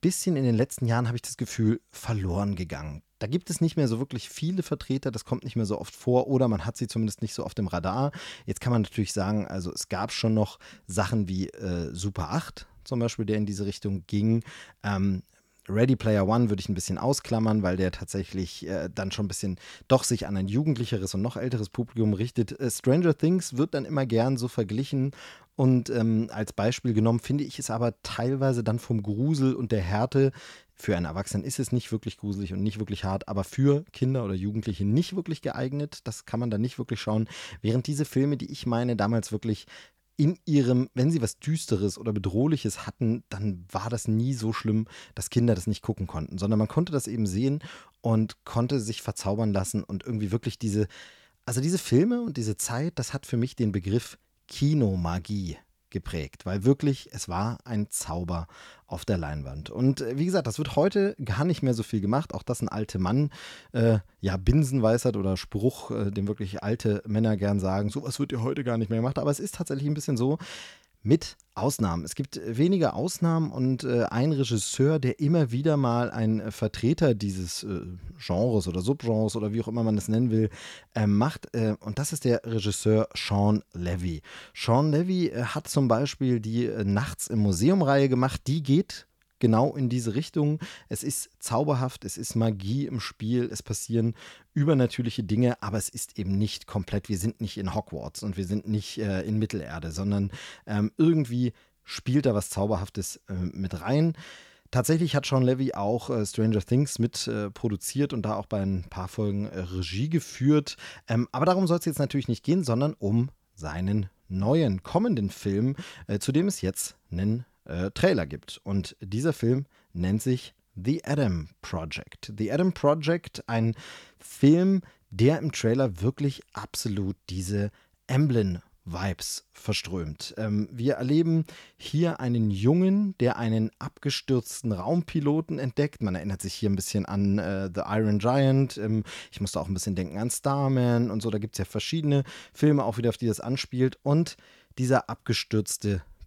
bisschen in den letzten Jahren, habe ich das Gefühl, verloren gegangen. Da gibt es nicht mehr so wirklich viele Vertreter, das kommt nicht mehr so oft vor oder man hat sie zumindest nicht so auf dem Radar. Jetzt kann man natürlich sagen, also es gab schon noch Sachen wie äh, Super 8 zum Beispiel, der in diese Richtung ging. Ähm, Ready Player One würde ich ein bisschen ausklammern, weil der tatsächlich äh, dann schon ein bisschen doch sich an ein jugendlicheres und noch älteres Publikum richtet. Stranger Things wird dann immer gern so verglichen und ähm, als Beispiel genommen, finde ich es aber teilweise dann vom Grusel und der Härte. Für einen Erwachsenen ist es nicht wirklich gruselig und nicht wirklich hart, aber für Kinder oder Jugendliche nicht wirklich geeignet. Das kann man dann nicht wirklich schauen. Während diese Filme, die ich meine, damals wirklich... In ihrem, wenn sie was Düsteres oder Bedrohliches hatten, dann war das nie so schlimm, dass Kinder das nicht gucken konnten. Sondern man konnte das eben sehen und konnte sich verzaubern lassen und irgendwie wirklich diese, also diese Filme und diese Zeit, das hat für mich den Begriff Kinomagie. Geprägt, weil wirklich, es war ein Zauber auf der Leinwand. Und wie gesagt, das wird heute gar nicht mehr so viel gemacht, auch dass ein alter Mann äh, ja Binsen weiß hat oder Spruch, äh, dem wirklich alte Männer gern sagen, sowas wird ja heute gar nicht mehr gemacht. Aber es ist tatsächlich ein bisschen so. Mit Ausnahmen. Es gibt wenige Ausnahmen und äh, ein Regisseur, der immer wieder mal einen Vertreter dieses äh, Genres oder Subgenres oder wie auch immer man es nennen will, äh, macht. Äh, und das ist der Regisseur Sean Levy. Sean Levy äh, hat zum Beispiel die äh, Nachts im Museum-Reihe gemacht. Die geht. Genau in diese Richtung. Es ist zauberhaft, es ist Magie im Spiel, es passieren übernatürliche Dinge, aber es ist eben nicht komplett. Wir sind nicht in Hogwarts und wir sind nicht äh, in Mittelerde, sondern ähm, irgendwie spielt da was Zauberhaftes äh, mit rein. Tatsächlich hat Sean Levy auch äh, Stranger Things mit äh, produziert und da auch bei ein paar Folgen äh, Regie geführt. Ähm, aber darum soll es jetzt natürlich nicht gehen, sondern um seinen neuen, kommenden Film, äh, zu dem es jetzt nennen. Äh, Trailer gibt. Und dieser Film nennt sich The Adam Project. The Adam Project, ein Film, der im Trailer wirklich absolut diese Emblem-Vibes verströmt. Ähm, wir erleben hier einen Jungen, der einen abgestürzten Raumpiloten entdeckt. Man erinnert sich hier ein bisschen an äh, The Iron Giant. Ähm, ich musste auch ein bisschen denken an Starman und so. Da gibt es ja verschiedene Filme auch wieder, auf die das anspielt. Und dieser abgestürzte